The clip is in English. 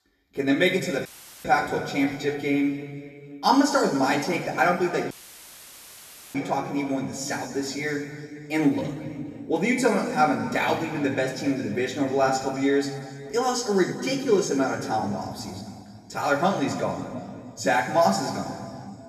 can they make it to the Pac-12 championship game? I'm gonna start with my take that I don't believe that Utah can even win the South this year. And look, while well, the Utah have undoubtedly been the best team in the division over the last couple of years, they lost a ridiculous amount of talent in the offseason. Tyler Huntley's gone, Zach Moss is gone,